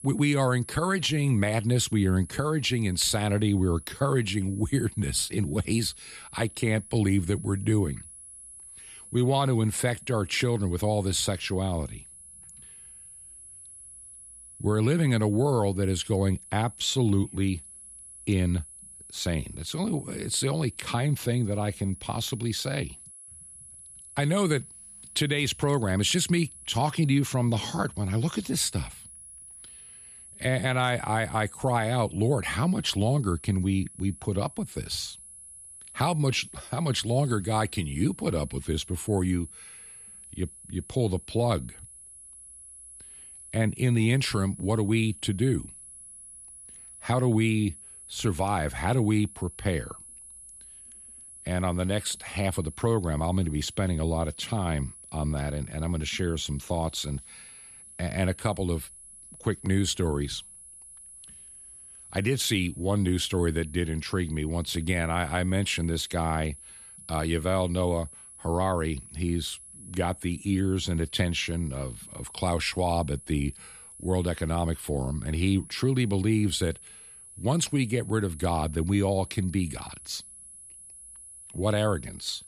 we are encouraging madness we are encouraging insanity we're encouraging weirdness in ways i can't believe that we're doing we want to infect our children with all this sexuality we're living in a world that is going absolutely in saying. That's only. It's the only kind thing that I can possibly say. I know that today's program is just me talking to you from the heart. When I look at this stuff, and I, I, I cry out, Lord, how much longer can we, we put up with this? How much How much longer, guy, can you put up with this before you you you pull the plug? And in the interim, what are we to do? How do we? Survive. How do we prepare? And on the next half of the program, I'm going to be spending a lot of time on that, and, and I'm going to share some thoughts and and a couple of quick news stories. I did see one news story that did intrigue me. Once again, I, I mentioned this guy uh, Yavell Noah Harari. He's got the ears and attention of of Klaus Schwab at the World Economic Forum, and he truly believes that. Once we get rid of God, then we all can be gods. What arrogance.